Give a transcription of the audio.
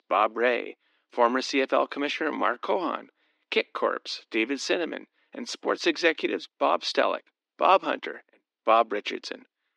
Bob Ray, former CFL commissioner Mark Cohan, Kick Corps, David Cinnamon, and sports executives Bob Stelic, Bob Hunter, and Bob Richardson.